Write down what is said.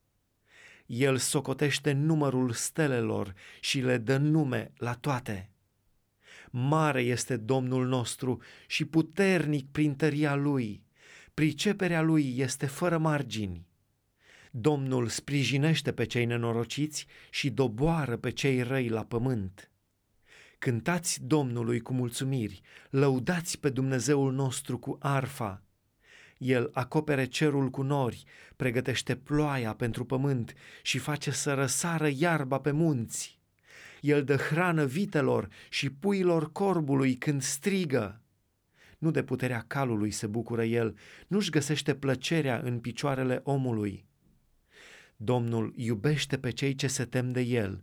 El socotește numărul stelelor și le dă nume la toate. Mare este Domnul nostru, și puternic prin tăria lui. Priceperea lui este fără margini. Domnul sprijinește pe cei nenorociți și doboară pe cei răi la pământ. Cântați Domnului cu mulțumiri, lăudați pe Dumnezeul nostru cu arfa. El acopere cerul cu nori, pregătește ploaia pentru pământ și face să răsară iarba pe munți. El dă hrană vitelor și puilor corbului când strigă. Nu de puterea calului se bucură el, nu-și găsește plăcerea în picioarele omului. Domnul iubește pe cei ce se tem de el,